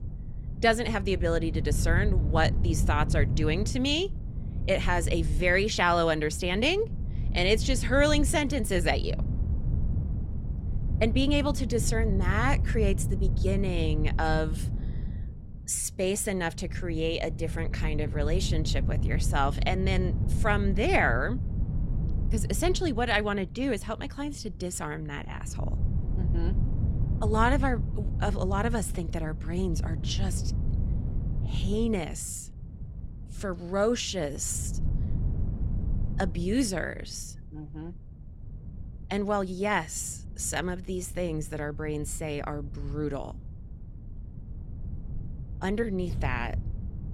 doesn't have the ability to discern what these thoughts are doing to me. It has a very shallow understanding and it's just hurling sentences at you. And being able to discern that creates the beginning of space enough to create a different kind of relationship with yourself and then from there because essentially what i want to do is help my clients to disarm that asshole mm-hmm. a lot of our a lot of us think that our brains are just heinous ferocious abusers mm-hmm. and while yes some of these things that our brains say are brutal Underneath that